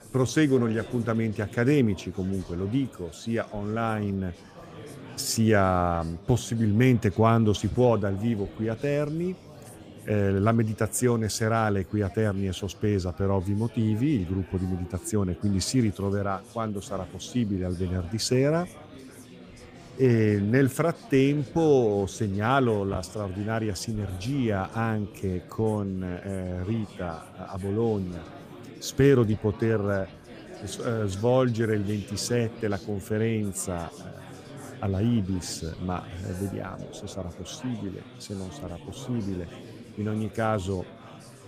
Proseguono gli appuntamenti accademici, comunque lo dico, sia online sia possibilmente quando si può dal vivo qui a Terni. Eh, la meditazione serale qui a Terni è sospesa per ovvi motivi, il gruppo di meditazione quindi si ritroverà quando sarà possibile, al venerdì sera. E nel frattempo segnalo la straordinaria sinergia anche con eh, Rita a Bologna. Spero di poter eh, svolgere il 27 la conferenza eh, alla IBIS, ma vediamo se sarà possibile. Se non sarà possibile, in ogni caso